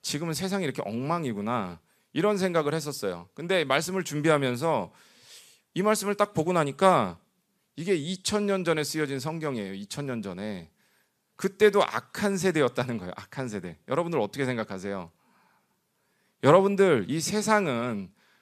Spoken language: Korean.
지금은 세상이 이렇게 엉망이구나 이런 생각을 했었어요. 근데 말씀을 준비하면서 이 말씀을 딱 보고 나니까 이게 2000년 전에 쓰여진 성경이에요. 2000년 전에. 그때도 악한 세대였다는 거예요. 악한 세대. 여러분들 어떻게 생각하세요? 여러분들 이 세상은